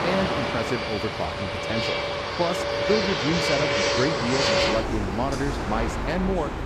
and impressive overclocking potential. Plus, build your dream setup with great deals on select gaming monitors, mice, and more